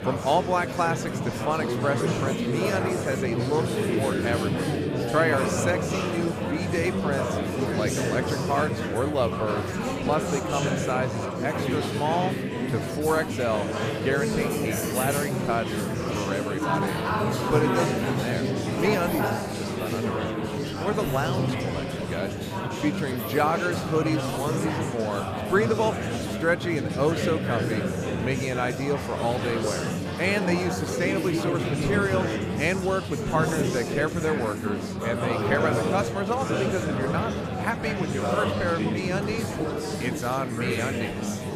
from all black classics to fun expressive prints me undies has a look for everyone try our sexy new v-day prints like electric hearts or lovebirds plus they come in sizes extra small to 4xl guaranteeing a flattering cut for everybody. But it doesn't end there. Me Undies isn't just about underwear. Explore the lounge collection, guys, featuring joggers, hoodies, onesies, and more. It's breathable, stretchy, and oh so comfy, making it ideal for all day wear. And they use sustainably sourced materials and work with partners that care for their workers. And they care about their customers also because if you're not happy with your first pair of Me Undies, it's on Me Undies.